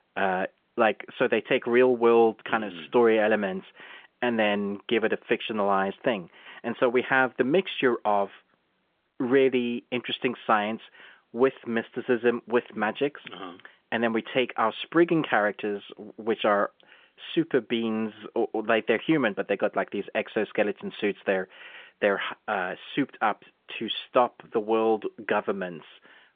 like so they take real world kind mm-hmm. of story elements and then give it a fictionalized thing. And so we have the mixture of really interesting science with mysticism with magics uh-huh. and then we take our spriggan characters which are super beans like or, or they, they're human but they got like these exoskeleton suits they're they're uh souped up to stop the world governments